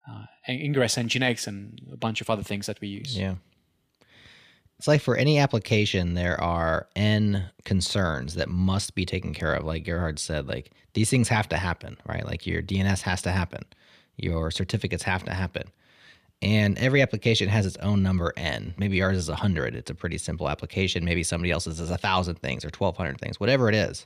ingress nginx and, and a bunch of other things that we use yeah it's like for any application there are n concerns that must be taken care of like gerhard said like these things have to happen right like your dns has to happen your certificates have to happen and every application has its own number n maybe ours is 100 it's a pretty simple application maybe somebody else's is 1000 things or 1200 things whatever it is